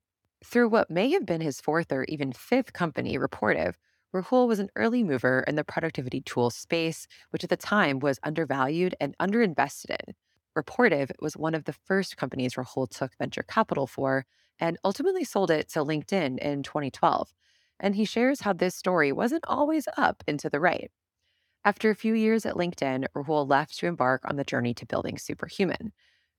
Through what may have been his fourth or even fifth company, Reportive, Rahul was an early mover in the productivity tools space, which at the time was undervalued and underinvested in. Reportive it was one of the first companies Rahul took venture capital for and ultimately sold it to LinkedIn in 2012. And he shares how this story wasn't always up into the right. After a few years at LinkedIn, Rahul left to embark on the journey to building Superhuman.